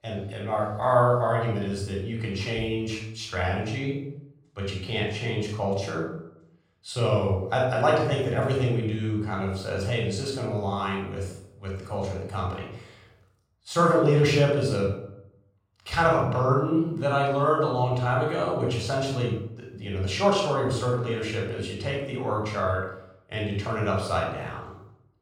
and and our our argument is that you can change strategy, but you can't change culture. So I'd, I'd like to think that everything we do kind of says, "Hey, is this going to align with with the culture of the company?" Servant leadership is a kind of a burden that I learned a long time ago. Which essentially, you know, the short story with servant leadership is you take the org chart and you turn it upside down,